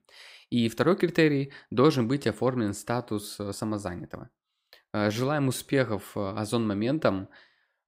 И второй критерий. Должен быть оформлен статус самозанятого. Желаем успехов Озон Моментам.